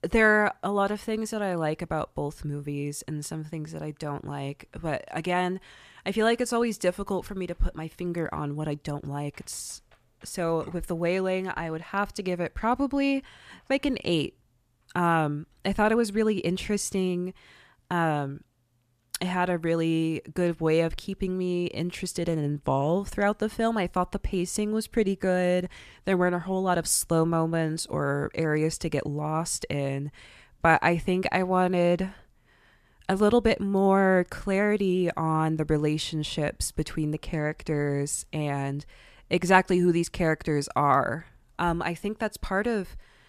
there are a lot of things that I like about both movies and some things that I don't like. But again, I feel like it's always difficult for me to put my finger on what I don't like. It's so, with the wailing, I would have to give it probably like an eight. Um, I thought it was really interesting. Um, it had a really good way of keeping me interested and involved throughout the film. I thought the pacing was pretty good. There weren't a whole lot of slow moments or areas to get lost in. But I think I wanted a little bit more clarity on the relationships between the characters and exactly who these characters are um, i think that's part of